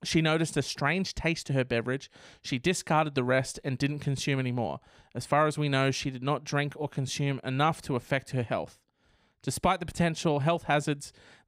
She noticed a strange taste to her beverage. She discarded the rest and didn't consume any more. As far as we know, she did not drink or consume enough to affect her health. Despite the potential health hazards,